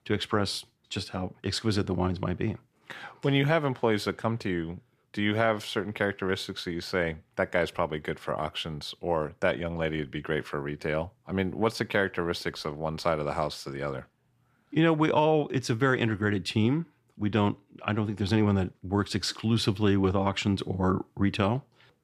to express just how exquisite the wines might be. When you have employees that come to you, do you have certain characteristics that you say, that guy's probably good for auctions or that young lady would be great for retail? I mean, what's the characteristics of one side of the house to the other? You know, we all, it's a very integrated team. We don't, I don't think there's anyone that works exclusively with auctions or retail.